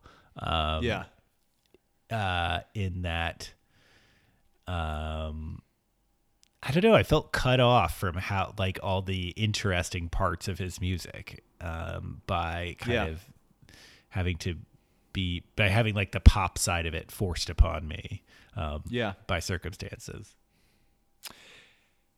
um yeah uh in that um i don't know i felt cut off from how like all the interesting parts of his music um by kind yeah. of having to be by having like the pop side of it forced upon me um, yeah, by circumstances.